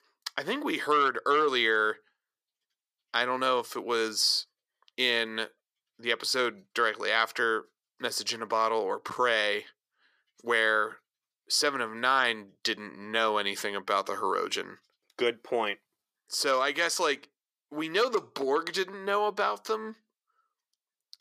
I think we heard earlier... I don't know if it was in the episode directly after message in a bottle or pray where seven of nine didn't know anything about the herogen good point so i guess like we know the borg didn't know about them